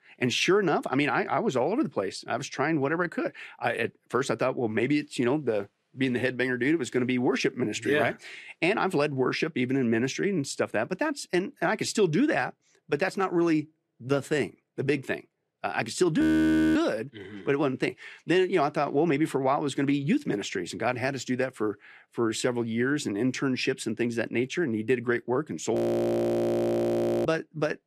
And sure enough, I mean, I, I was all over the place. I was trying whatever I could. I, at first, I thought, well, maybe it's, you know, the being the headbanger dude it was going to be worship ministry yeah. right and i've led worship even in ministry and stuff like that but that's and, and i could still do that but that's not really the thing the big thing uh, i could still do good mm-hmm. but it wasn't the thing then you know i thought well maybe for a while it was going to be youth ministries and god had us do that for for several years and internships and things of that nature and he did a great work and souls but but